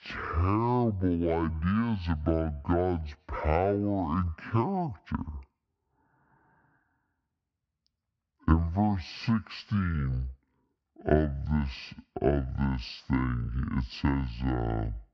terrible ideas about God's power and character. In verse 16 of this, of this thing, it says, uh,